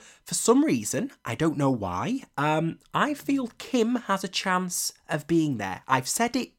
for some reason, I don't know why, um, I feel Kim has a chance of being there. I've said it